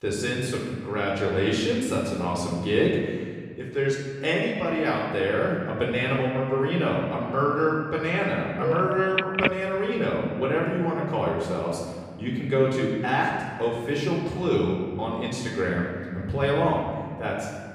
this in. So, congratulations, that's an awesome gig. If there's anybody out there, a banana murderino, a murder banana, a murder bananaino, whatever you want to call yourselves, you can go to at official clue on Instagram and play along. That's